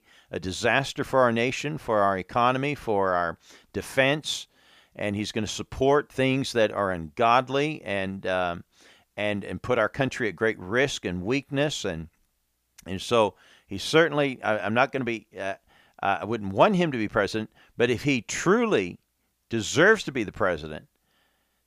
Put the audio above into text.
a disaster for our nation, for our economy, for our defense, and he's going to support things that are ungodly and um, and and put our country at great risk and weakness, and and so. He certainly. I'm not going to be. Uh, I wouldn't want him to be president. But if he truly deserves to be the president,